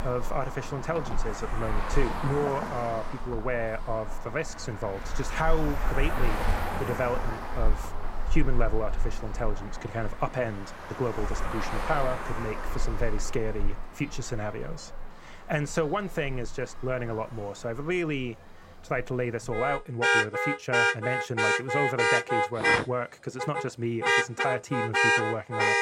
of artificial intelligence is at the moment too, nor are people aware of the risks involved, just how greatly the development of Human level artificial intelligence could kind of upend the global distribution of power, could make for some very scary future scenarios. And so one thing is just learning a lot more. So I've really tried to lay this all out in what we are the future. I mentioned like it was over a decade's worth of work because it's not just me, it was this entire team of people working on it.